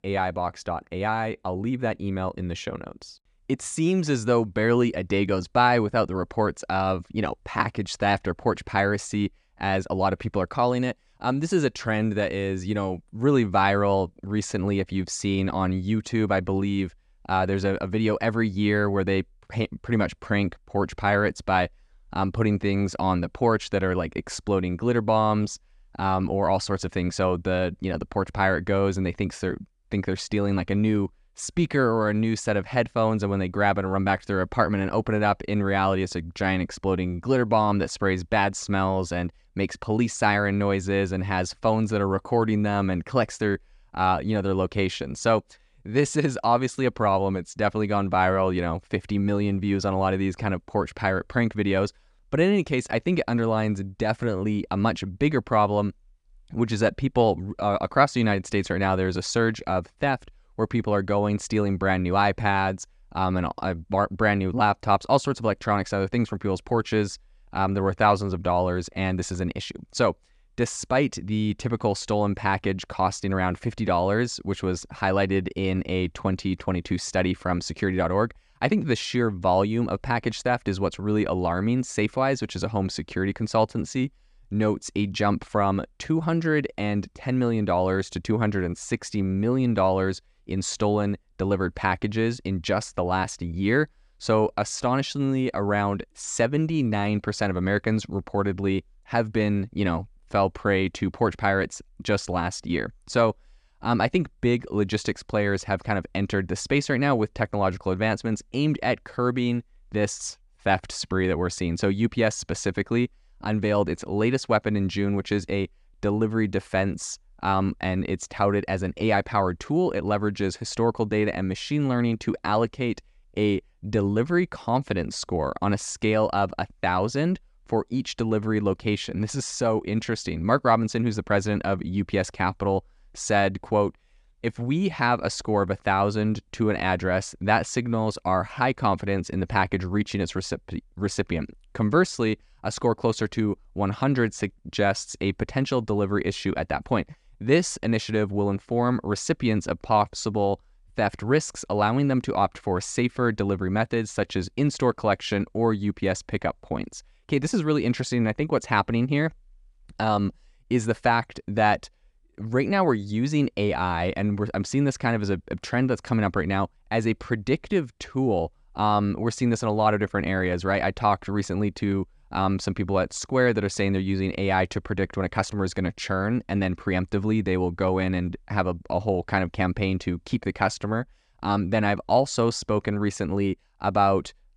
aibox.ai i'll leave that email in the show notes. it seems as though barely a day goes by without the reports of you know package theft or porch piracy as a lot of people are calling it um, this is a trend that is you know really viral recently if you've seen on youtube i believe uh, there's a, a video every year where they. Pretty much prank porch pirates by um, putting things on the porch that are like exploding glitter bombs um, or all sorts of things. So the you know the porch pirate goes and they think they're think they're stealing like a new speaker or a new set of headphones. And when they grab it and run back to their apartment and open it up, in reality it's a giant exploding glitter bomb that sprays bad smells and makes police siren noises and has phones that are recording them and collects their uh, you know their location. So. This is obviously a problem. It's definitely gone viral. You know, 50 million views on a lot of these kind of porch pirate prank videos. But in any case, I think it underlines definitely a much bigger problem, which is that people uh, across the United States right now there is a surge of theft where people are going stealing brand new iPads um, and uh, brand new laptops, all sorts of electronics, other things from people's porches. Um, there were thousands of dollars, and this is an issue. So. Despite the typical stolen package costing around $50, which was highlighted in a 2022 study from security.org, I think the sheer volume of package theft is what's really alarming. SafeWise, which is a home security consultancy, notes a jump from $210 million to $260 million in stolen delivered packages in just the last year. So, astonishingly, around 79% of Americans reportedly have been, you know, fell prey to porch pirates just last year so um, i think big logistics players have kind of entered the space right now with technological advancements aimed at curbing this theft spree that we're seeing so ups specifically unveiled its latest weapon in june which is a delivery defense um, and it's touted as an ai powered tool it leverages historical data and machine learning to allocate a delivery confidence score on a scale of a thousand for each delivery location this is so interesting mark robinson who's the president of ups capital said quote if we have a score of a thousand to an address that signals our high confidence in the package reaching its recip- recipient conversely a score closer to 100 suggests a potential delivery issue at that point this initiative will inform recipients of possible theft risks allowing them to opt for safer delivery methods such as in-store collection or ups pickup points Okay, this is really interesting, and I think what's happening here um, is the fact that right now we're using AI, and we're, I'm seeing this kind of as a, a trend that's coming up right now as a predictive tool. Um, we're seeing this in a lot of different areas, right? I talked recently to um, some people at Square that are saying they're using AI to predict when a customer is going to churn, and then preemptively they will go in and have a, a whole kind of campaign to keep the customer. Um, then I've also spoken recently about.